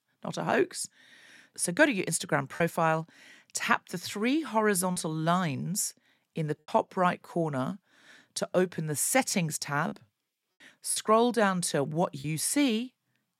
not a hoax. So go to your Instagram profile, tap the three horizontal lines in the top right corner to open the settings tab, scroll down to what you see.